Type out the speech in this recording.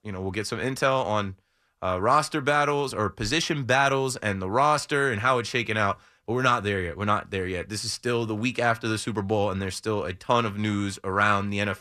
you know we'll get some Intel on uh, roster battles or position battles and the roster and how it's shaken out. but we're not there yet. We're not there yet. This is still the week after the Super Bowl and there's still a ton of news around the